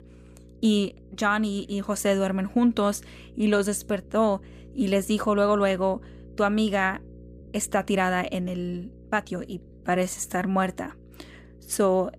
Y John y, y José duermen juntos y los despertó. Y les dijo luego, luego, tu amiga está tirada en el patio y parece estar muerta. So,